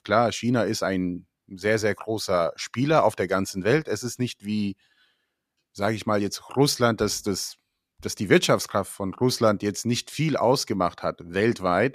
Klar, China ist ein sehr, sehr großer Spieler auf der ganzen Welt. Es ist nicht wie Sage ich mal jetzt Russland, dass, dass, dass die Wirtschaftskraft von Russland jetzt nicht viel ausgemacht hat weltweit.